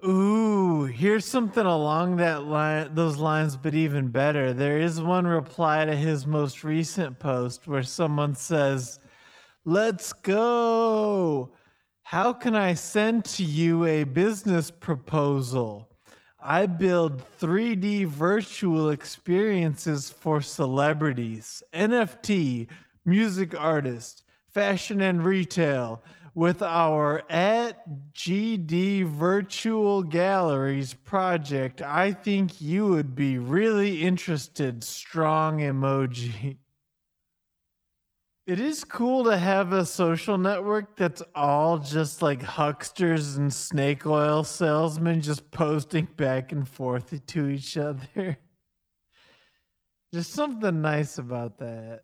Ooh, here's something along that line those lines, but even better. There is one reply to his most recent post where someone says, "Let's go." How can I send to you a business proposal? I build 3D virtual experiences for celebrities, NFT, music artists, fashion, and retail with our at GD Virtual Galleries project. I think you would be really interested. Strong emoji. It is cool to have a social network that's all just like hucksters and snake oil salesmen just posting back and forth to each other. There's something nice about that.